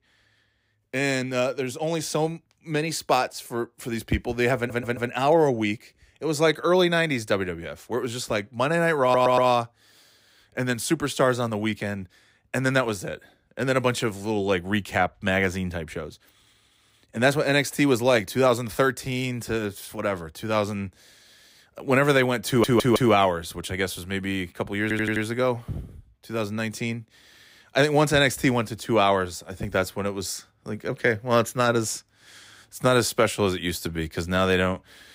and uh, there's only so many spots for for these people. They have an hour a week. It was like early '90s WWF where it was just like Monday Night Raw, and then superstars on the weekend, and then that was it. And then a bunch of little like recap magazine type shows, and that's what NXT was like 2013 to whatever 2000. Whenever they went two hours, which I guess was maybe a couple years ago, 2019. I think once NXT went to two hours, I think that's when it was like, okay, well, it's not as, it's not as special as it used to be because now they don't,